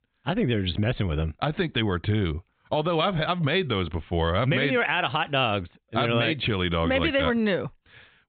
I think they were just messing with him. I think they were too. Although I've I've made those before. I've maybe made, they were out of hot dogs. I've like, made chili dogs. Maybe like they that. were new.